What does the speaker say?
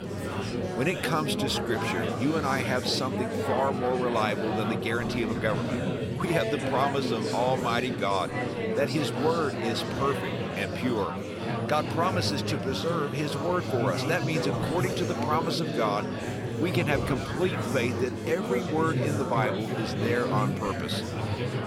When it comes to Scripture, you and I have something far more reliable than the guarantee of a government. We have the promise of Almighty God that His Word is perfect and pure. God promises to preserve His Word for us. That means, according to the promise of God, we can have complete faith that every word in the Bible is there on purpose.